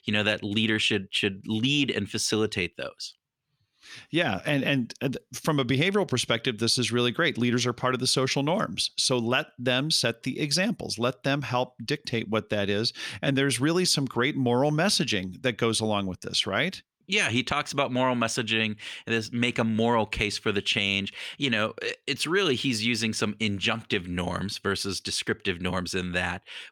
you know that leader should, should lead and facilitate those. Yeah and and from a behavioral perspective this is really great leaders are part of the social norms so let them set the examples let them help dictate what that is and there's really some great moral messaging that goes along with this right yeah, he talks about moral messaging and make a moral case for the change. You know, it's really, he's using some injunctive norms versus descriptive norms in that,